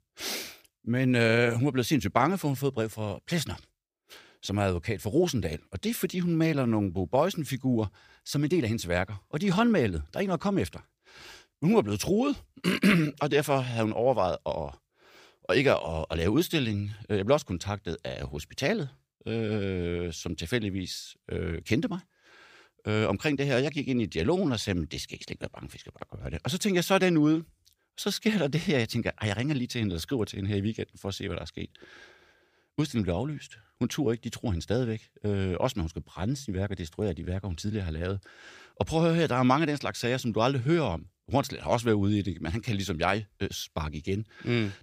Men øh, hun er blevet sindssygt bange, for at hun fået et brev fra Plesner som er advokat for Rosendal. Og det er, fordi hun maler nogle Bo Bøjsen figurer som en del af hendes værker. Og de er håndmalet. Der er ikke noget at komme efter. hun var blevet truet, og derfor havde hun overvejet at, at ikke at, at lave udstillingen. Jeg blev også kontaktet af hospitalet, øh, som tilfældigvis kender øh, kendte mig øh, omkring det her. Og jeg gik ind i dialogen og sagde, det skal ikke slet ikke være bange, skal bare gøre det. Og så tænkte jeg, så er den ude, Så sker der det her. Jeg tænker, jeg ringer lige til hende, der skriver til hende her i weekenden, for at se, hvad der er sket. Udstillingen aflyst. Hun tror ikke, de tror hende stadigvæk. Øh, også når hun skal brænde sine værker og destruere de værker, hun tidligere har lavet. Og prøv at høre her, der er mange af den slags sager, som du aldrig hører om. Hornslet har også været ude i det, men han kan ligesom jeg øh, sparke igen. Mm.